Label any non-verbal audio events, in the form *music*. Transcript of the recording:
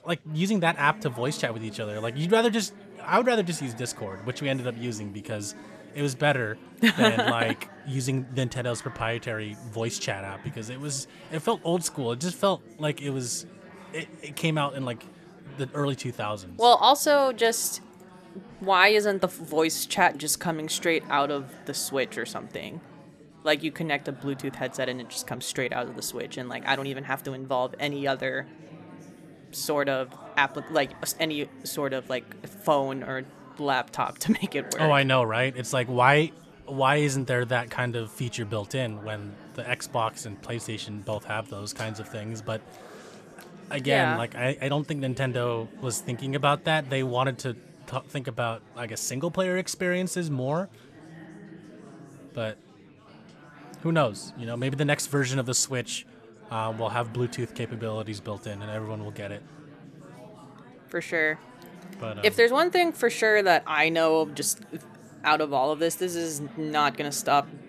like using that app to voice chat with each other. Like, you'd rather just I would rather just use Discord, which we ended up using because it was better than *laughs* like. Using Nintendo's proprietary voice chat app because it was, it felt old school. It just felt like it was, it, it came out in like the early 2000s. Well, also, just why isn't the voice chat just coming straight out of the Switch or something? Like you connect a Bluetooth headset and it just comes straight out of the Switch. And like I don't even have to involve any other sort of app, applic- like any sort of like phone or laptop to make it work. Oh, I know, right? It's like, why? Why isn't there that kind of feature built in when the Xbox and PlayStation both have those kinds of things? But again, yeah. like I, I don't think Nintendo was thinking about that. They wanted to t- think about, like a single player experiences more. But who knows? You know, maybe the next version of the Switch uh, will have Bluetooth capabilities built in, and everyone will get it for sure. But um, if there's one thing for sure that I know of, just out of all of this, this is not going to stop